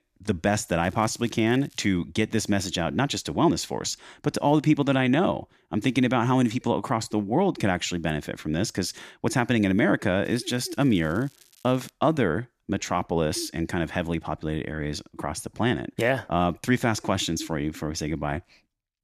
The best that I possibly can to get this message out, not just to Wellness Force, but to all the people that I know. I'm thinking about how many people across the world could actually benefit from this because what's happening in America is just a mirror of other metropolis and kind of heavily populated areas across the planet. Yeah. Uh, three fast questions for you before we say goodbye.